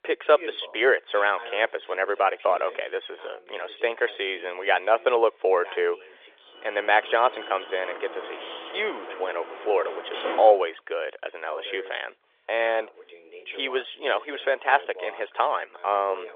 picks up the spirits around campus when everybody thought okay this is a you know stinker season we got nothing to look forward to and then Max Johnson comes in and gets us a huge win over Florida which is always good as an LSU fan and he was you know he was fantastic in his time um